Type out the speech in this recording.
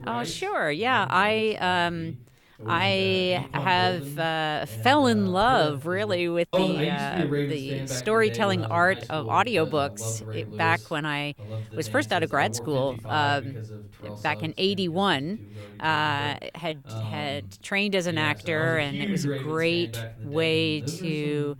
oh sure yeah i um i have uh, fell in love really with the, uh, the storytelling art of audiobooks it, back when i was first out of grad school um, back in 81 uh, had, had trained as an actor and it was a great way to